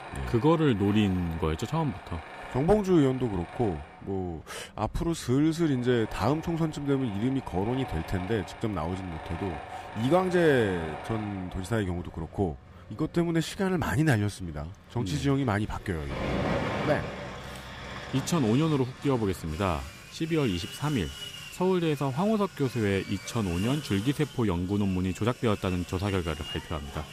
예. 그거를 노린 거였죠, 처음부터? 정봉주 의원도 그렇고, 뭐, 앞으로 슬슬 이제 다음 총선쯤 되면 이름이 거론이 될 텐데, 직접 나오진 못해도, 이광재 전 도지사의 경우도 그렇고, 이것 때문에 시간을 많이 날렸습니다. 정치 지형이 네. 많이 바뀌어요, 이러면. 네. 2005년으로 훅띄어보겠습니다 12월 23일, 서울대에서 황호석 교수의 2005년 줄기세포 연구 논문이 조작되었다는 조사 결과를 발표합니다.